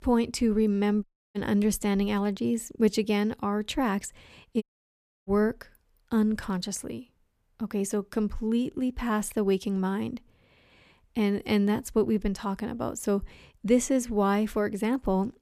point to remember when understanding allergies which again are tracks is work unconsciously okay so completely past the waking mind and and that's what we've been talking about so this is why, for example,